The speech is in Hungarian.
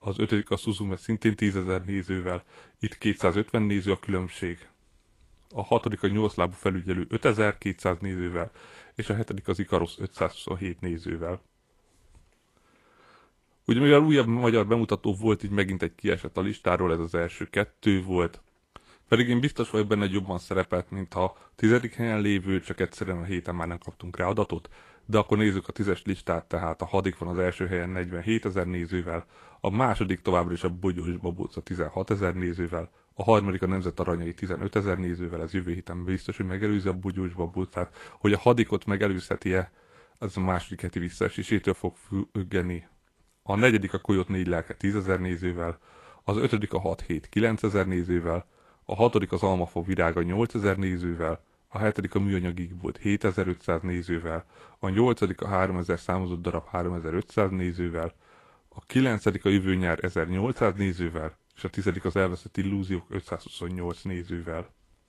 az ötödik a Suzume szintén 10 nézővel, itt 250 néző a különbség. A hatodik a nyolc lábú felügyelő 5200 nézővel, és a hetedik az Ikarosz 527 nézővel. Ugye, mivel újabb magyar bemutató volt, így megint egy kiesett a listáról, ez az első kettő volt. Pedig én biztos vagyok benne jobban szerepelt, mint ha a tizedik helyen lévő, csak egyszerűen a héten már nem kaptunk rá adatot. De akkor nézzük a tízes listát, tehát a hadik van az első helyen 47 ezer nézővel, a második továbbra is a bogyós babóca 16 ezer nézővel, a harmadik a Nemzet Aranyai 15 ezer nézővel, ez jövő héten biztos, hogy megelőzi a bogyós babócát. Hogy a hadikot megelőzheti-e, az a második heti visszaesésétől fog függeni a negyedik a Kojot négy lelke tízezer nézővel, az ötödik a 6-7-9.000 nézővel, a hatodik az almafa virága 8.000 nézővel, a hetedik a műanyagig volt 7.500 nézővel, a nyolcadik a 3.000 számozott darab 3.500 nézővel, a kilencedik a jövőnyár 1.800 nézővel, és a tizedik az elveszett illúziók 528 nézővel.